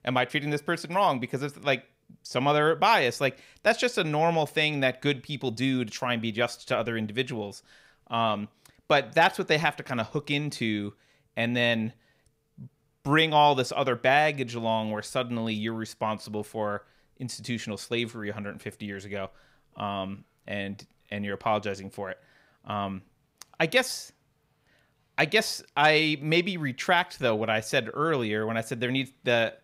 am I treating this person wrong? Because it's like, some other bias, like that's just a normal thing that good people do to try and be just to other individuals. Um, but that's what they have to kind of hook into, and then bring all this other baggage along, where suddenly you're responsible for institutional slavery 150 years ago, um, and and you're apologizing for it. Um, I guess, I guess I maybe retract though what I said earlier when I said there needs the